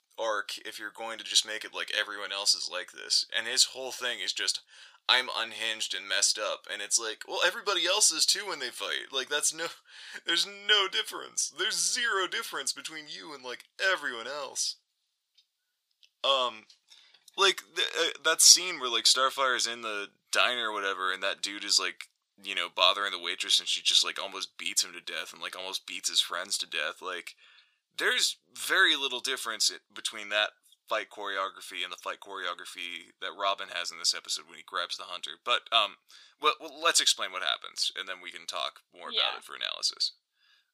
Arc if you're going to just make it like everyone else is like this, and his whole thing is just I'm unhinged and messed up, and it's like, well, everybody else is too when they fight, like, that's no there's no difference, there's zero difference between you and like everyone else. Um, like th- uh, that scene where like Starfire is in the diner or whatever, and that dude is like, you know, bothering the waitress, and she just like almost beats him to death and like almost beats his friends to death, like. There's very little difference it, between that fight choreography and the fight choreography that Robin has in this episode when he grabs the Hunter. But um, well, well, let's explain what happens, and then we can talk more yeah. about it for analysis.